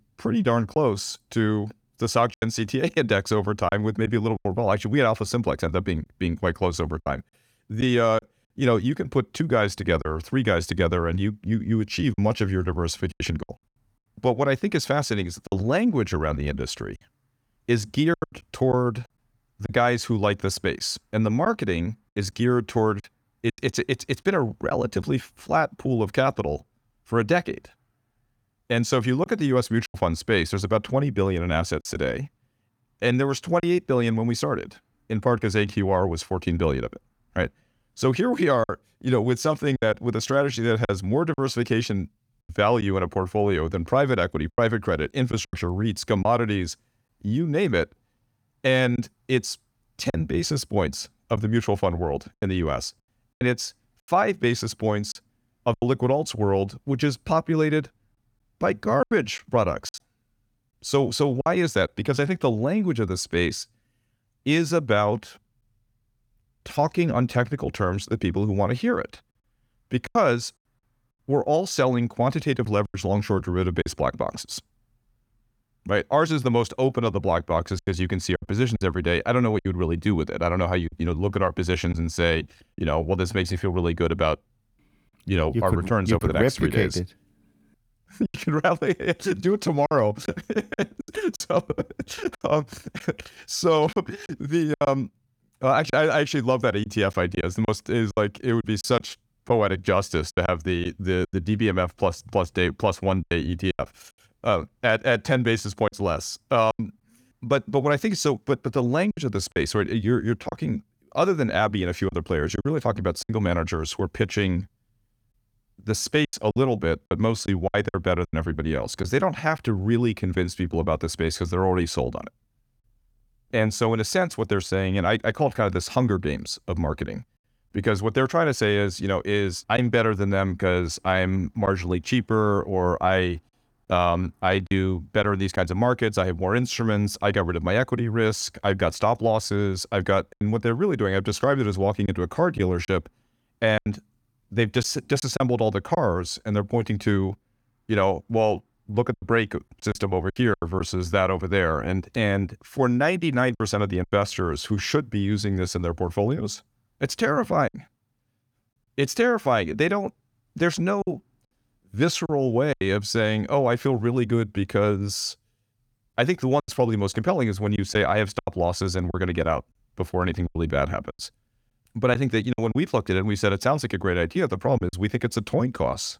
pretty darn close to the sock gen CTA index over time with maybe a little more well actually we had Alpha Simplex end up being being quite close over time the uh, you know you can put two guys together or three guys together and you you you achieve much of your diversification goal. but what I think is fascinating is that the language around the industry is geared toward the guys who like the space, and the marketing is geared toward it's, it's, it's, it's been a relatively flat pool of capital for a decade. And so if you look at the U.S. mutual fund space, there's about 20 billion in assets today, and there was 28 billion when we started, in part because AQR was 14 billion of it. right So here we are, you know with something that with a strategy that has more diversification value in a portfolio than private equity, private credit, infrastructure, REITs, commodities you name it. And it's ten basis points of the mutual fund world in the U.S., and it's five basis points of the liquid alt world, which is populated by garbage products. So, so why is that? Because I think the language of the space is about talking on technical terms to the people who want to hear it, because we're all selling quantitative leverage, long-short derivative-based black boxes. Right. Ours is the most open of the black boxes because you can see our positions every day. I don't know what you would really do with it. I don't know how you you know look at our positions and say, you know, well this makes me feel really good about you know you our could, returns over the next three it. days. you can rally it to do it tomorrow. so um, so the um, well, actually I, I actually love that ETF idea. It's the most is like it would be such poetic justice to have the the the DBMF plus plus day plus one day ETF. Uh, at at ten basis points less um, but but what I think is so, but but the language of the space right you're you're talking other than Abby and a few other players, you're really talking about single managers who are pitching the space a little bit, but mostly why they're better than everybody else because they don't have to really convince people about the space because they're already sold on it. And so in a sense, what they're saying, and I, I call it kind of this hunger games of marketing because what they're trying to say is you know is I'm better than them because I'm marginally cheaper or I um, I do better in these kinds of markets. I have more instruments. I got rid of my equity risk. I've got stop losses. I've got. And what they're really doing, I've described it as walking into a car dealership, and they've dis- disassembled all the cars and they're pointing to, you know, well, look at the brake system over here versus that over there. And and for ninety nine percent of the investors who should be using this in their portfolios, it's terrifying. It's terrifying. They don't. There's no visceral way of saying, oh, I feel really good because I think the one that's probably the most compelling is when you say I have stopped losses and we're going to get out before anything really bad happens, but I think that, you know, when we've looked at it and we said, it sounds like a great idea, the problem is we think it's a toy cost